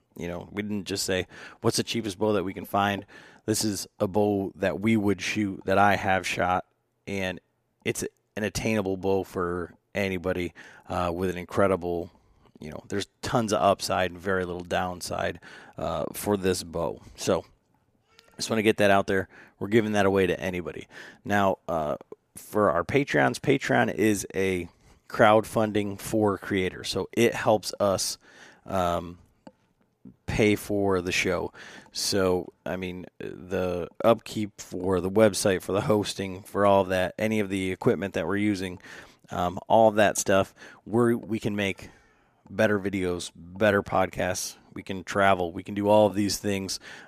You know, we didn't just say, what's the cheapest bow that we can find? This is a bow that we would shoot that I have shot. And it's an attainable bow for anybody uh, with an incredible. You know, there's tons of upside and very little downside uh, for this bow. So, just want to get that out there. We're giving that away to anybody. Now, uh, for our Patreons, Patreon is a crowdfunding for creators. So it helps us um, pay for the show. So I mean, the upkeep for the website, for the hosting, for all of that, any of the equipment that we're using, um, all of that stuff. we we can make better videos better podcasts we can travel we can do all of these things